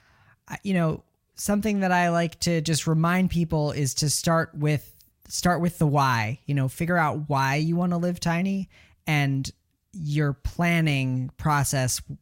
I, you know something that i like to just remind people is to start with start with the why you know figure out why you want to live tiny and your planning process